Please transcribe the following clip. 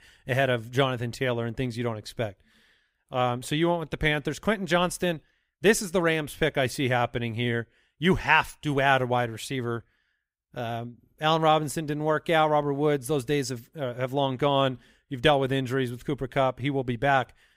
ahead of Jonathan Taylor and things you don't expect. Um, so you went with the Panthers. Quentin Johnston, this is the Rams pick I see happening here. You have to add a wide receiver. Um, Allen Robinson didn't work out. Robert Woods, those days have, uh, have long gone. You've dealt with injuries with Cooper Cup. He will be back.